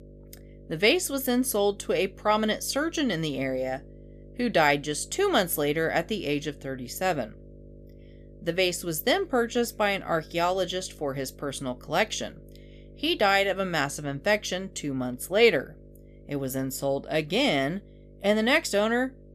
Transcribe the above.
The vase was then sold to a prominent surgeon in the area. Who died just two months later at the age of 37? The vase was then purchased by an archaeologist for his personal collection. He died of a massive infection two months later. It was then sold again, and the next owner